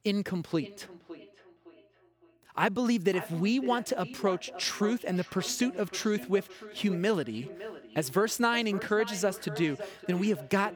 incomplete. I believe that if we want to approach truth and the pursuit of truth with humility, as verse 9 encourages us to do, then we have got